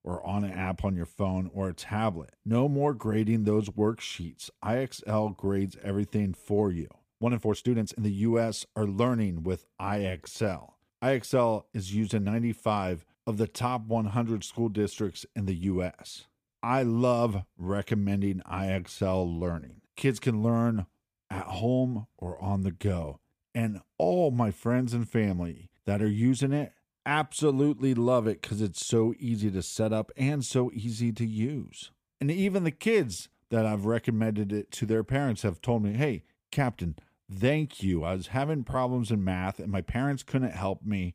or on an app on your phone or a tablet. No more grading those worksheets. IXL grades everything for you. One in four students in the US are learning with IXL. IXL is used in 95 of the top 100 school districts in the US. I love recommending IXL learning. Kids can learn at home or on the go, and all my friends and family that are using it. Absolutely love it because it's so easy to set up and so easy to use. And even the kids that I've recommended it to their parents have told me, Hey, Captain, thank you. I was having problems in math and my parents couldn't help me,